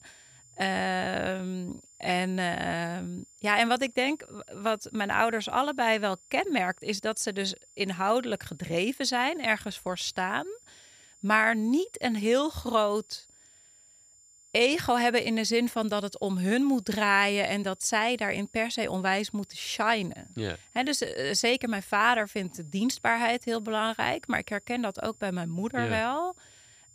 Uh, en, uh, ja, en wat ik denk, wat mijn ouders allebei wel kenmerkt... is dat ze dus inhoudelijk gedreven zijn, ergens voor staan... maar niet een heel groot ego hebben in de zin van dat het om hun moet draaien... en dat zij daarin per se onwijs moeten shinen. Yeah. He, dus uh, zeker mijn vader vindt de dienstbaarheid heel belangrijk... maar ik herken dat ook bij mijn moeder yeah. wel...